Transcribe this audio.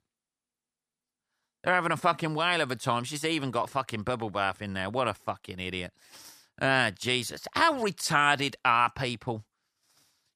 They're having a fucking whale of a time. She's even got a fucking bubble bath in there. What a fucking idiot. Ah oh, Jesus. How retarded are people?